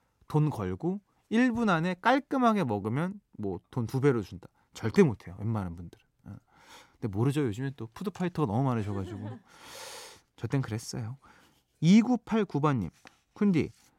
돈 걸고 일분 안에 깔끔하게 먹으면 뭐돈두 배로 준다. 절대 못 해요. 웬만한 분들은. 근데 모르죠 요즘에 또 푸드파이터가 너무 많으셔가지고 저땐 그랬어요 2989번님 쿤디